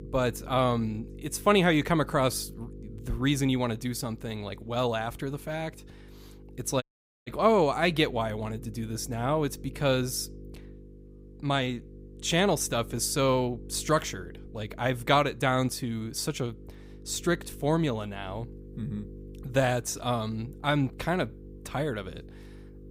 But um it's funny how you come across r- the reason you want to do something like well after the fact. It's like, "Oh, I get why I wanted to do this now." It's because my channel stuff is so structured. Like I've got it down to such a strict formula now. Mm-hmm. That um I'm kind of tired of it.